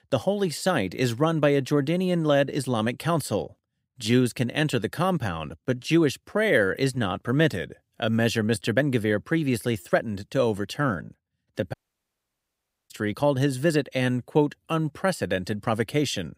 the holy site is run by a Jordanian-led Islamic council. Jews can enter the compound, but Jewish prayer is not permitted, a measure Mr. Ben-Gavir previously threatened to overturn. The Palestinian ministry called his visit an quote, "unprecedented provocation."